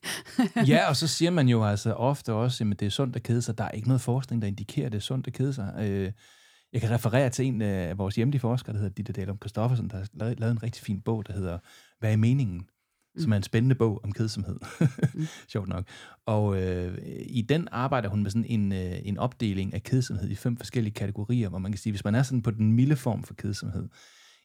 ja, og så siger man jo altså ofte også, at det er sundt at kede sig. Der er ikke noget forskning, der indikerer, at det er sundt at kede sig. Jeg kan referere til en af vores hjemlige forskere, der hedder Ditte om Kristoffersen, der har lavet en rigtig fin bog, der hedder Hvad er meningen? som er en spændende bog om kedsomhed. Sjovt nok. Og øh, i den arbejder hun med sådan en, øh, en opdeling af kedsomhed i fem forskellige kategorier, hvor man kan sige, hvis man er sådan på den milde form for kedsomhed,